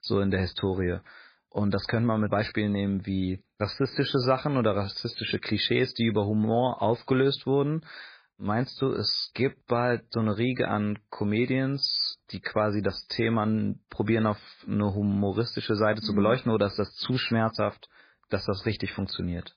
so in der Historie. Und das könnte man mit Beispielen nehmen wie rassistische Sachen oder rassistische Klischees, die über Humor aufgelöst wurden. Meinst du, es gibt bald so eine Riege an Comedians, die quasi das Thema probieren, auf eine humoristische Seite mhm. zu beleuchten? Oder ist das zu schmerzhaft, dass das richtig funktioniert?